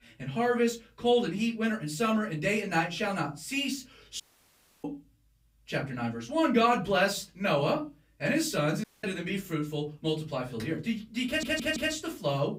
and harvest, cold and heat, winter and summer, and day and night shall not cease. chapter 9, verse 1, God blessed Noah and his sons and said to them, be fruitful, multiply, fill the earth. Do you, you catch the flow